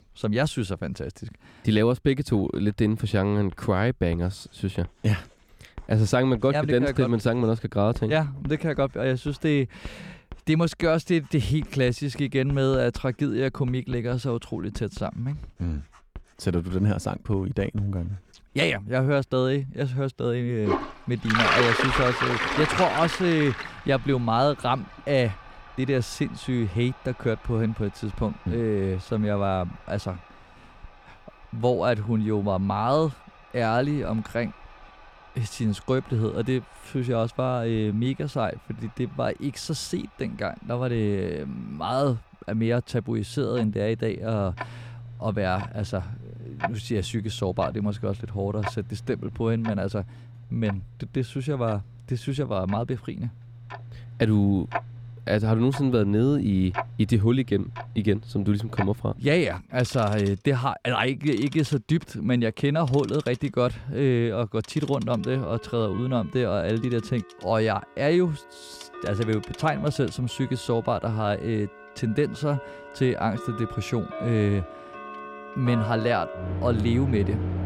som jeg synes er fantastisk. De laver også begge to lidt inden for genren crybangers, synes jeg. Ja. Altså sang man godt ja, det kan danse til, men sang man også skal græde til. Ja, det kan jeg godt. Og jeg synes, det er, det er måske også det, det helt klassiske igen med, at tragedie og komik ligger så utroligt tæt sammen. Ikke? Mm. Sætter du den her sang på i dag nogle gange? Ja, ja. Jeg hører stadig, jeg hører stadig øh, med Dina. Og jeg synes også... Øh, jeg tror også, øh, jeg blev meget ramt af det der sindssyge hate, der kørte på hende på et tidspunkt, mm. øh, som jeg var... altså Hvor at hun jo var meget ærlig omkring sin skrøbelighed. Og det synes jeg også var øh, mega sejt, fordi det var ikke så set dengang. Der var det meget mere tabuiseret, end det er i dag. Og, at være, altså, nu siger jeg psykisk sårbar, det er måske også lidt hårdt at sætte det stempel på ind, men altså, men det, det, synes, jeg var, det synes jeg var meget befriende. Er du, altså, har du nogensinde været nede i, i det hul igen, igen, som du ligesom kommer fra? Ja, ja, altså, det har, ikke, ikke så dybt, men jeg kender hullet rigtig godt, øh, og går tit rundt om det, og træder udenom det, og alle de der ting. Og jeg er jo, altså jeg vil jo betegne mig selv som psykisk sårbar, der har øh, tendenser til angst og depression, øh, men har lært at leve med det